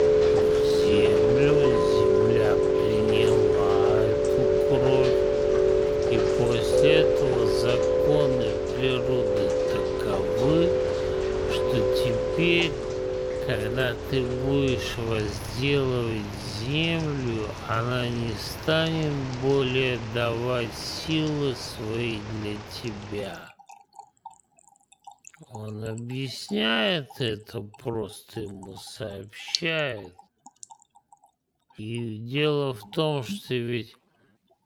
в землю, земля приняла эту кровь. И после этого законы природы таковы, что теперь, когда ты будешь возделывать землю, она не станет более давать силы свои для тебя – он объясняет это, просто ему сообщает. И дело в том, что ведь